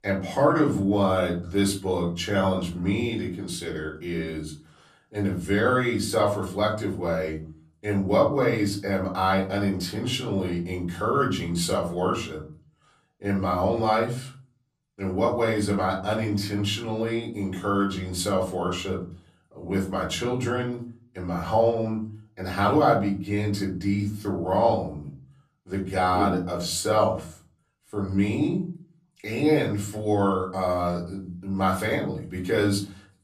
And part of what this book challenged me to consider is in a very self reflective way in what ways am I unintentionally encouraging self worship in my own life? In what ways am I unintentionally encouraging self worship with my children, in my home? And how do I begin to dethrone the God mm-hmm. of self for me? And for uh, my family, because